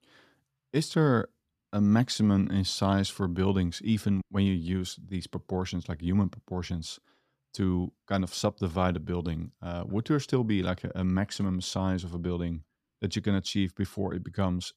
is there a maximum in size for buildings even when you use these proportions like human proportions to kind of subdivide a building uh, would there still be like a, a maximum size of a building that you can achieve before it becomes